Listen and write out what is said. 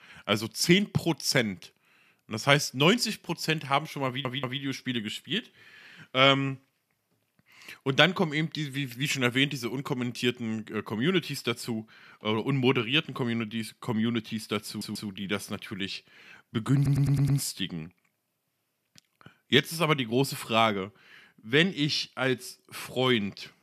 Also 10%. Das heißt, 90% haben schon mal Videospiele gespielt. Und dann kommen eben, die, wie schon erwähnt, diese unkommentierten Communities dazu, oder unmoderierten Communities dazu, die das natürlich begünstigen. Jetzt ist aber die große Frage... Wenn ich als Freund,